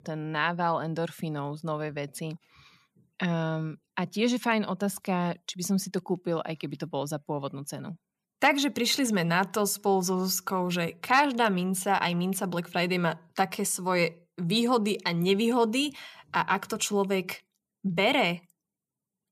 ten nával endorfínov z novej veci. Um, a tiež je fajn otázka, či by som si to kúpil, aj keby to bolo za pôvodnú cenu. Takže prišli sme na to spolu so Zuzkou, že každá minca, aj minca Black Friday, má také svoje výhody a nevýhody a ak to človek bere